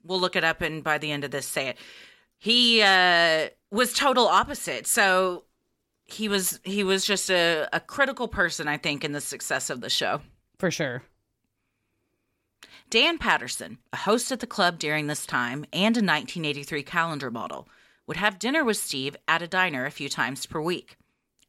We'll look it up and by the end of this, say it. He uh, was total opposite. So. He was he was just a, a critical person, I think, in the success of the show. For sure. Dan Patterson, a host at the club during this time and a nineteen eighty three calendar model, would have dinner with Steve at a diner a few times per week.